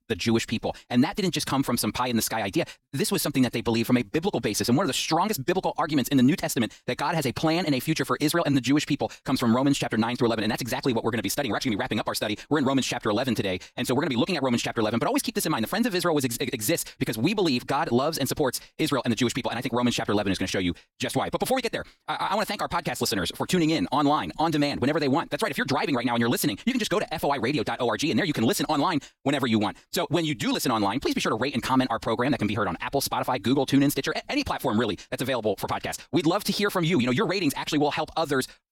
the Jewish people. And that didn't just come from some pie in the sky idea. This was something that they believed from a biblical basis, and one of the strongest biblical arguments in the New Testament that God has a plan and a future for Israel and the Jewish people comes from Romans chapter nine through eleven, and that's exactly what we're going to be studying. We're actually going to be wrapping up our study. We're in Romans chapter eleven today, and so we're going to be looking at Romans chapter eleven. But always keep this in mind: the friends of Israel was ex- ex- exists because we believe God loves and supports. Israel and the Jewish people. And I think Romans chapter 11 is going to show you just why. But before we get there, I, I, I want to thank our podcast listeners for tuning in online, on demand, whenever they want. That's right. If you're driving right now and you're listening, you can just go to foiradio.org and there you can listen online. Whenever you want. So, when you do listen online, please be sure to rate and comment our program that can be heard on Apple, Spotify, Google, TuneIn, Stitcher, any platform really that's available for podcasts. We'd love to hear from you. You know, your ratings actually will help others